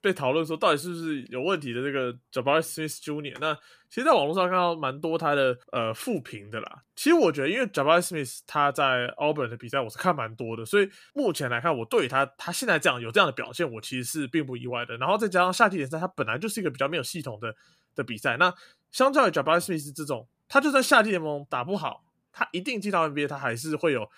被讨论说到底是不是有问题的这个 Jabari Smith Junior。那其实，在网络上看到蛮多他的呃负评的啦。其实我觉得，因为 Jabari Smith 他在 a l b a n 的比赛我是看蛮多的，所以目前来看，我对他他现在这样有这样的表现，我其实是并不意外的。然后再加上夏季联赛，它本来就是一个比较没有系统的的比赛，那相较于 Jabari Smith 这种。他就算夏季联盟打不好，他一定进到 NBA，他还是会有